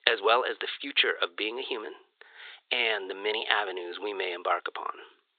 as well as the future of being a human and the many avenues we may embark upon.